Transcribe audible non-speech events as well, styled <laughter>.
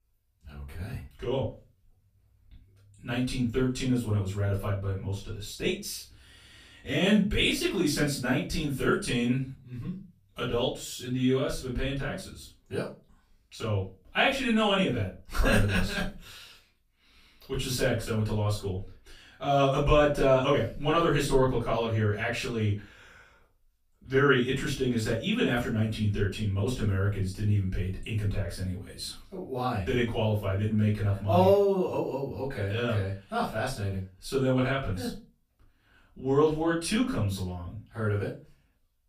Okay. Cool. 1913 is when it was ratified by most of the states. And basically, since 1913, mm-hmm. adults in the U.S. have been paying taxes. Yep. So I actually didn't know any of that prior to this. <laughs> Which is sad because I went to law school. Uh, but, uh, okay, one other historical call here, actually very interesting, is that even after 1913, most Americans didn't even pay income tax, anyways. Why? They didn't qualify, they didn't make enough money. Oh, oh, oh, okay. Yeah. Okay. Oh, fascinating. So then what happens? Yeah. World War Two comes along. Heard of it.